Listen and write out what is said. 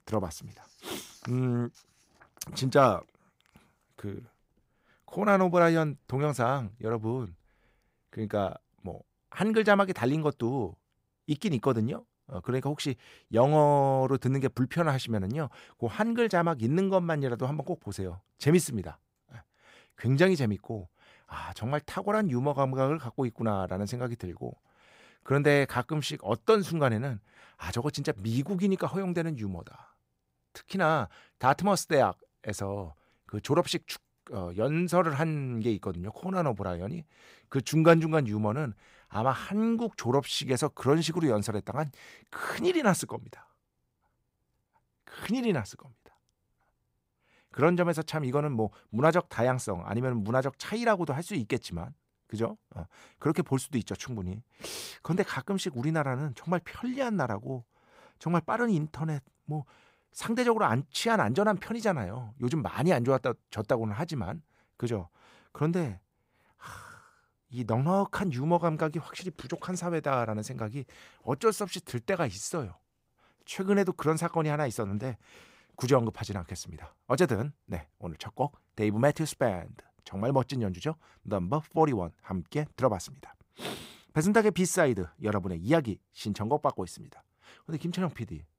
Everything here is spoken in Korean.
들어봤습니다. 음, 진짜, 그, 코난 오브라이언 동영상, 여러분. 그러니까, 뭐, 한글 자막이 달린 것도 있긴 있거든요. 그러니까 혹시 영어로 듣는 게 불편하시면은요. 그 한글 자막 있는 것만이라도 한번 꼭 보세요. 재밌습니다. 굉장히 재밌고, 아, 정말 탁월한 유머 감각을 갖고 있구나라는 생각이 들고, 그런데 가끔씩 어떤 순간에는 아 저거 진짜 미국이니까 허용되는 유머다. 특히나 다트머스 대학에서 그 졸업식 축, 어, 연설을 한게 있거든요. 코난 오브 라이언이 그 중간중간 유머는 아마 한국 졸업식에서 그런 식으로 연설했다간 큰일이 났을 겁니다. 큰일이 났을 겁니다. 그런 점에서 참 이거는 뭐 문화적 다양성 아니면 문화적 차이라고도 할수 있겠지만 그죠? 어, 그렇게 볼 수도 있죠, 충분히. 그런데 가끔씩 우리나라는 정말 편리한 나라고, 정말 빠른 인터넷, 뭐, 상대적으로 안치한 안전한 편이잖아요. 요즘 많이 안 좋았다, 졌다고는 하지만. 그죠? 그런데, 하, 이 넉넉한 유머 감각이 확실히 부족한 사회다라는 생각이 어쩔 수 없이 들 때가 있어요. 최근에도 그런 사건이 하나 있었는데, 굳이 언급하진 않겠습니다. 어쨌든, 네, 오늘 첫 곡, 데이브 매튜스 밴드. 정말 멋진 연주죠. 넘버 no. 41 함께 들어봤습니다. 배승탁의 비사이드 여러분의 이야기 신청곡 받고 있습니다. 그런데 김철형 PD